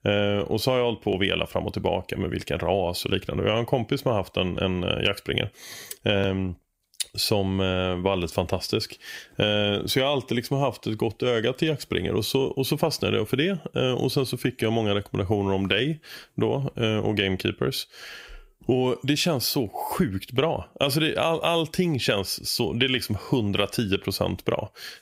och så har jag hållit på att vela fram och tillbaka med vilken ras och liknande. jag har en kompis som har haft en, en jaktspringer. Eh, som var alldeles fantastisk. Så jag har alltid liksom haft ett gott öga till Jackspringer och, och så fastnade jag för det. Och sen så fick jag många rekommendationer om dig då, och Gamekeepers. Och det känns så sjukt bra. Alltså det, all, allting känns så, det är liksom 110% bra.